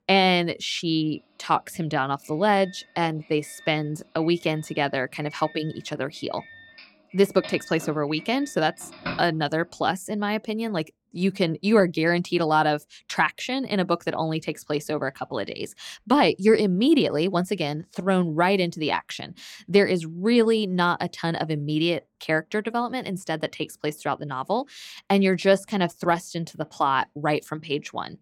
and she talks him down off the ledge and they spend a weekend together kind of helping each other heal this book takes place over a weekend so that's another plus in my opinion like you can you are guaranteed a lot of traction in a book that only takes place over a couple of days but you're immediately once again thrown right into the action there is really not a ton of immediate character development instead that takes place throughout the novel and you're just kind of thrust into the plot right from page one